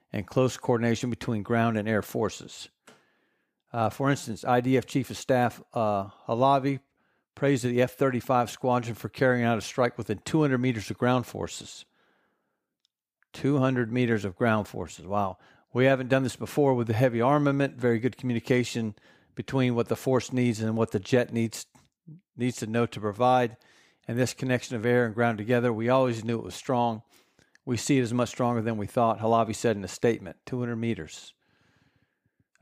and close coordination between ground and air forces. Uh, for instance, idf chief of staff uh, alavi praised the f-35 squadron for carrying out a strike within 200 meters of ground forces. 200 meters of ground forces, wow. we haven't done this before with the heavy armament. very good communication. Between what the force needs and what the jet needs, needs to know to provide, and this connection of air and ground together, we always knew it was strong. We see it as much stronger than we thought," Halavi said in a statement, 200 meters. Uh,